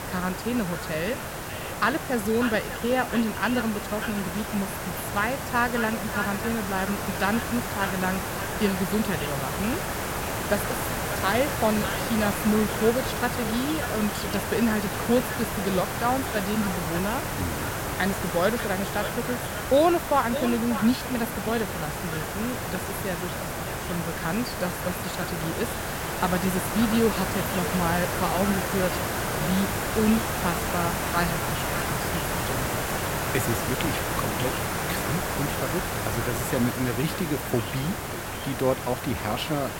Quarantänehotel alle personen bei ikea und in anderen betroffenen gebieten mussten zwei tage lang in quarantäne bleiben und dann fünf tage lang ihre gesundheit überwachen. das ist teil von chinas null covid strategie und das beinhaltet kurzfristige lockdowns bei denen die bewohner mhm. eines gebäudes oder eines stadtviertels ohne vorankündigung nicht mehr das gebäude verlassen dürfen. das ist ja durchaus auch schon bekannt dass das die strategie ist. aber dieses video hat jetzt noch mal vor augen geführt wie unfassbar freiheitsbeschränkend die Zustände dort sind. Es ist wirklich komplett krank und verrückt. Also das ist ja eine, eine richtige Phobie, die dort auch die Herrscher